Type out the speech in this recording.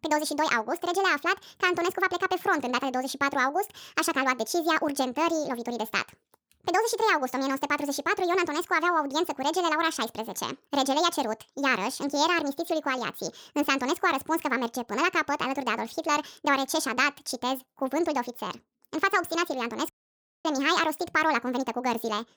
Pe 22 august, regele a aflat că Antonescu va pleca pe front în data de 24 august, așa că a luat decizia urgentării loviturii de stat. Pe 23 august 1944, Ion Antonescu avea o audiență cu regele la ora 16. Regele i-a cerut, iarăși, încheierea armistițiului cu aliații, însă Antonescu a răspuns că va merge până la capăt alături de Adolf Hitler, deoarece și-a dat, citez, cuvântul de ofițer. În fața obstinației lui Antonescu, regele Mihai a rostit parola convenită cu gărzile.